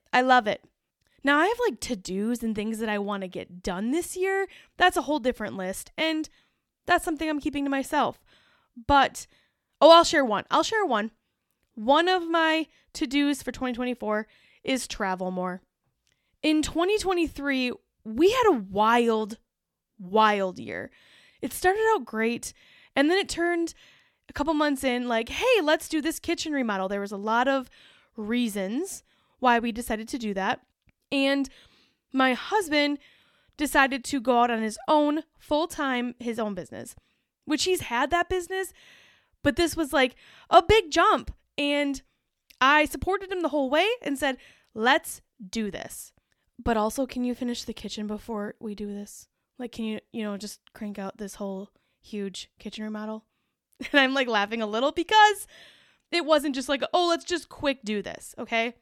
I love it. Now I have like to do's and things that I want to get done this year. That's a whole different list. And that's something I'm keeping to myself. But oh i'll share one i'll share one one of my to-dos for 2024 is travel more in 2023 we had a wild wild year it started out great and then it turned a couple months in like hey let's do this kitchen remodel there was a lot of reasons why we decided to do that and my husband decided to go out on his own full-time his own business which he's had that business but this was like a big jump. And I supported him the whole way and said, let's do this. But also, can you finish the kitchen before we do this? Like, can you, you know, just crank out this whole huge kitchen remodel? And I'm like laughing a little because it wasn't just like, oh, let's just quick do this. Okay.